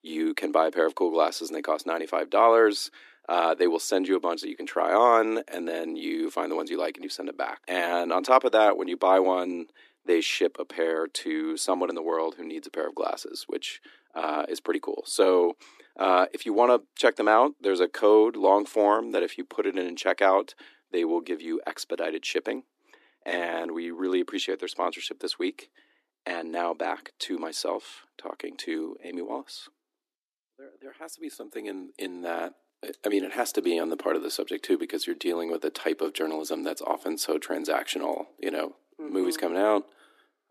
you can buy a pair of cool glasses and they cost $95. Uh, they will send you a bunch that you can try on and then you find the ones you like and you send it back. And on top of that, when you buy one, they ship a pair to someone in the world who needs a pair of glasses, which uh, is pretty cool. So, uh, if you want to check them out, there's a code, long form, that if you put it in and check out, they will give you expedited shipping. And we really appreciate their sponsorship this week. And now, back to myself talking to Amy Wallace. There, there has to be something in, in that. I mean, it has to be on the part of the subject, too, because you're dealing with a type of journalism that's often so transactional, you know. Mm-hmm. movies coming out